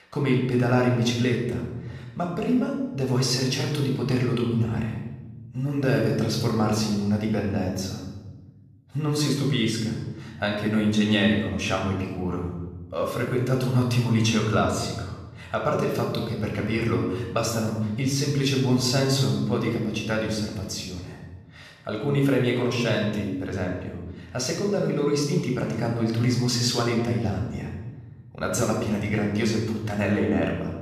come il pedalare in bicicletta, ma prima devo essere certo di poterlo dominare. Non deve trasformarsi in una dipendenza. Non si stupisca, anche noi ingegneri conosciamo Epicuro. Ho frequentato un ottimo liceo classico, a parte il fatto che per capirlo bastano il semplice buonsenso e un po di capacità di osservazione. Alcuni fra i miei conoscenti, per esempio, assecondano i loro istinti praticando il turismo sessuale in Thailandia, una zona piena di grandiose puttanelle in erba.